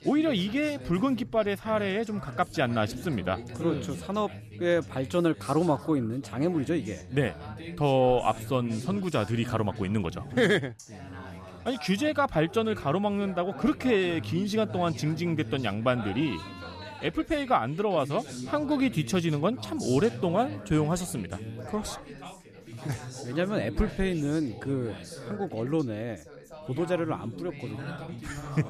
오히려 이게 붉은 깃발의 사례에 좀 가깝지 않나 싶습니다. 그렇죠. 음. 산업의 발전을 가로막고 있는 장애물이죠, 이게. 네. 앞선 선구자들이 가로막고 있는 거죠. 아니 규제가 발전을 가로막는다고 그렇게 긴 시간 동안 징징댔던 양반들이 애플페이가 안 들어와서 한국이 뒤처지는 건참 오랫동안 조용하셨습니다. 그렇습니다. 네. 왜냐하면 애플페이는 그 한국 언론에 보도자료를 안 뿌렸거든요.